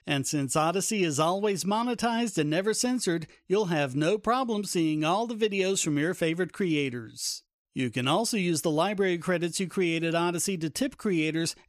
And since Odyssey is always monetized and never censored, you'll have no problem seeing all the videos from your favorite creators. You can also use the library credits you created Odyssey to tip creators